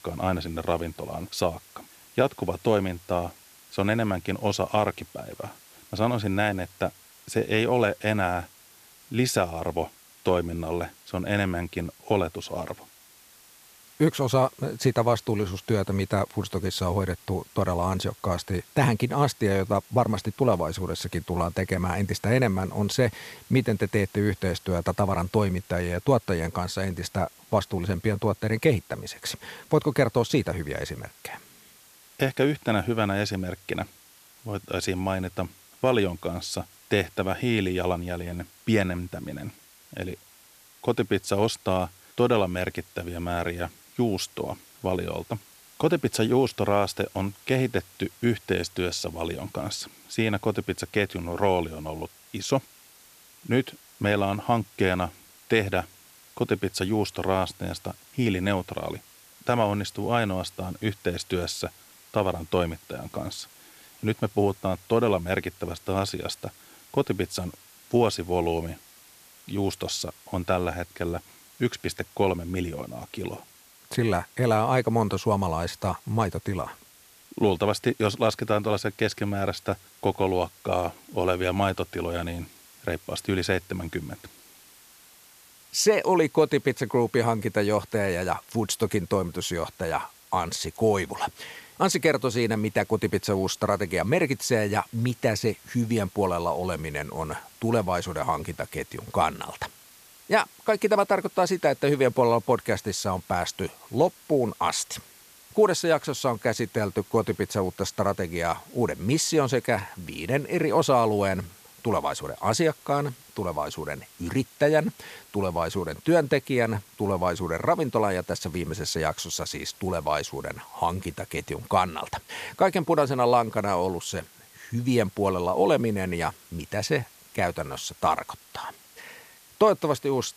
aina sinne ravintolaan saakka. Jatkuva toimintaa, se on enemmänkin osa arkipäivää. Mä sanoisin näin, että se ei ole enää lisäarvo toiminnalle, se on enemmänkin oletusarvo. Yksi osa sitä vastuullisuustyötä, mitä Foodstockissa on hoidettu todella ansiokkaasti tähänkin asti, jota varmasti tulevaisuudessakin tullaan tekemään entistä enemmän, on se, miten te teette yhteistyötä tavaran toimittajien ja tuottajien kanssa entistä vastuullisempien tuotteiden kehittämiseksi. Voitko kertoa siitä hyviä esimerkkejä? Ehkä yhtenä hyvänä esimerkkinä voitaisiin mainita paljon kanssa tehtävä hiilijalanjäljen pienentäminen. Eli kotipizza ostaa todella merkittäviä määriä juustoa valiolta. Kotipizza juustoraaste on kehitetty yhteistyössä Valion kanssa. Siinä kotipizzaketjun rooli on ollut iso. Nyt meillä on hankkeena tehdä Kotipizza juustoraasteesta hiilineutraali. Tämä onnistuu ainoastaan yhteistyössä tavaran toimittajan kanssa. Ja nyt me puhutaan todella merkittävästä asiasta. Kotipizzan vuosivoluumi juustossa on tällä hetkellä 1.3 miljoonaa kiloa. Sillä elää aika monta suomalaista maitotilaa. Luultavasti, jos lasketaan tuollaisen keskimääräistä luokkaa olevia maitotiloja, niin reippaasti yli 70. Se oli Kotipizza Groupin hankintajohtaja ja Foodstockin toimitusjohtaja Anssi Koivula. Ansi kertoi siinä, mitä Kotipizza uusi strategia merkitsee ja mitä se hyvien puolella oleminen on tulevaisuuden hankintaketjun kannalta. Ja kaikki tämä tarkoittaa sitä, että hyvien puolella podcastissa on päästy loppuun asti. Kuudessa jaksossa on käsitelty kotipizza uutta strategiaa, uuden mission sekä viiden eri osa-alueen tulevaisuuden asiakkaan, tulevaisuuden yrittäjän, tulevaisuuden työntekijän, tulevaisuuden ravintola ja tässä viimeisessä jaksossa siis tulevaisuuden hankintaketjun kannalta. Kaiken punaisena lankana on ollut se hyvien puolella oleminen ja mitä se käytännössä tarkoittaa. Toivottavasti uusi